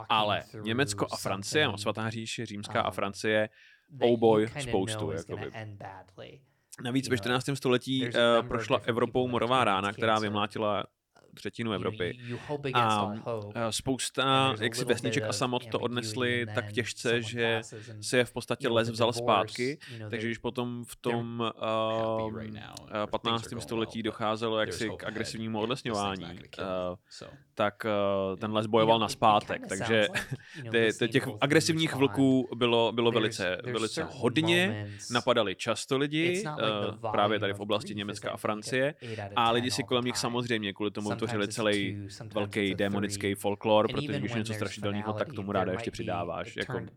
Ale Německo a Francie, no svatá říše, římská a Francie, ouboj oh spoustu, jakoby. Navíc ve 14. století prošla Evropou morová rána, která vymlátila třetinu Evropy. A Spousta jak si vesniček a samot to odnesli tak těžce, že se je v podstatě les vzal zpátky. Takže když potom v tom 15. století docházelo jak k agresivnímu odlesňování, tak ten les bojoval na zpátek. Takže těch agresivních vlků bylo, bylo velice velice hodně. Napadali často lidi, právě tady v oblasti Německa a Francie. A lidi si kolem nich samozřejmě kvůli tomu vytvořili celý velký démonický folklor, protože když je něco strašidelného, tak tomu ráda ještě přidáváš. Jako,